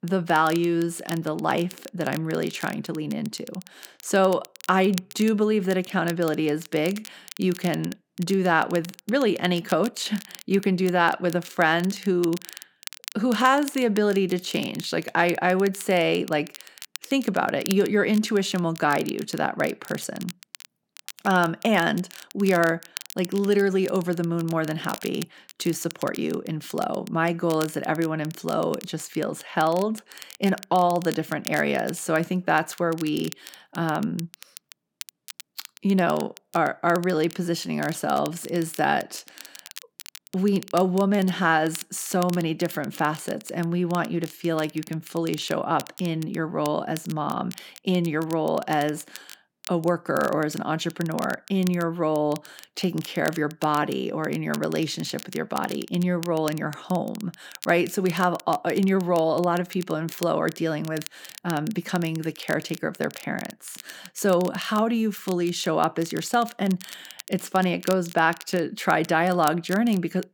the values and the life that i'm really trying to lean into so i do believe that accountability is big you can do that with really any coach you can do that with a friend who who has the ability to change like i i would say like think about it your, your intuition will guide you to that right person um and we are like literally over the moon more than happy to support you in flow my goal is that everyone in flow just feels held in all the different areas so i think that's where we um you know, are, are really positioning ourselves is that we, a woman has so many different facets, and we want you to feel like you can fully show up in your role as mom, in your role as. A worker, or as an entrepreneur, in your role, taking care of your body, or in your relationship with your body, in your role in your home, right? So we have in your role, a lot of people in flow are dealing with um, becoming the caretaker of their parents. So how do you fully show up as yourself? And it's funny, it goes back to try dialogue journaling